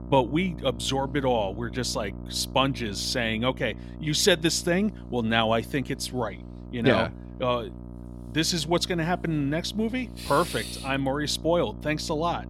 but we absorb it all we're just like sponges saying okay you said this thing well now i think it's right you know yeah. uh this is what's gonna happen in the next movie perfect i'm already spoiled thanks a lot